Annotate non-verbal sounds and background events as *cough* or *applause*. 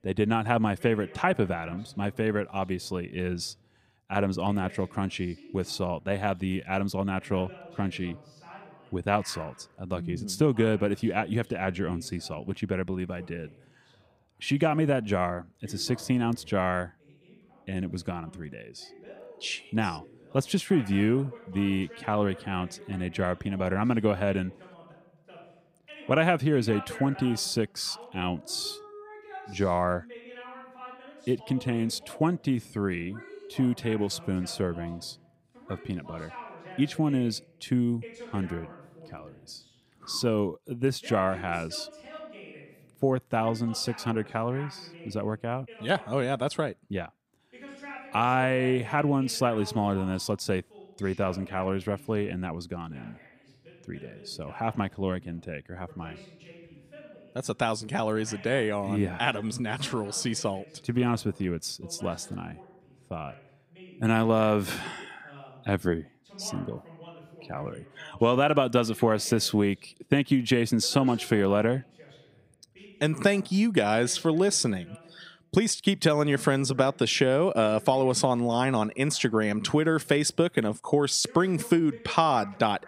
they did not have my favorite type of Adams. My favorite, obviously, is Adams All Natural Crunchy with Salt. They have the Adams All Natural Crunchy. Without salt at Lucky's, mm-hmm. it's still good. But if you add, you have to add your own sea salt, which you better believe I did. She got me that jar. It's a 16 ounce jar, and it was gone in three days. Jeez. Now let's just review the calorie count in a jar of peanut butter. I'm going to go ahead and what I have here is a 26 ounce jar. It contains 23 two tablespoon servings of peanut butter. Each one is 200 calories so this jar has 4600 calories does that work out yeah oh yeah that's right yeah i had one slightly smaller than this let's say 3000 calories roughly and that was gone in three days so half my caloric intake or half my that's a thousand calories a day on yeah. adam's natural *laughs* sea salt to be honest with you it's it's less than i thought and i love every single Calorie. Well, that about does it for us this week. Thank you, Jason, so much for your letter. And thank you guys for listening. Please keep telling your friends about the show. Uh, follow us online on Instagram, Twitter, Facebook, and of course,